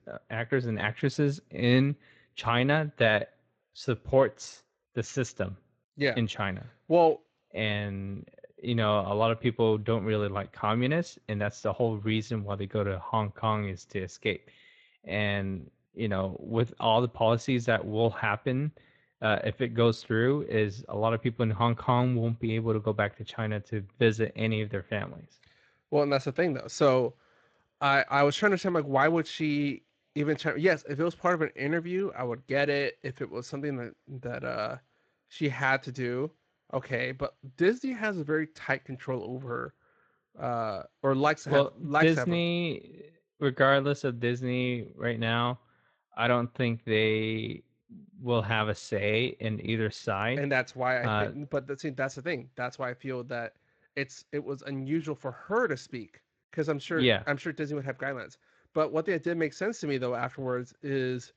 actors and actresses in China that supports the system yeah. in China. Well, and you know a lot of people don't really like communists, and that's the whole reason why they go to Hong Kong is to escape. And you know, with all the policies that will happen uh, if it goes through, is a lot of people in Hong Kong won't be able to go back to China to visit any of their families well and that's the thing though so i I was trying to understand, like why would she even try yes if it was part of an interview i would get it if it was something that that uh, she had to do okay but disney has a very tight control over her uh, or likes to well, have likes disney to have a- regardless of disney right now i don't think they will have a say in either side and that's why i uh, think but that's, that's the thing that's why i feel that it's, it was unusual for her to speak because I'm sure yeah. I'm sure Disney would have guidelines. But what that did make sense to me though afterwards is,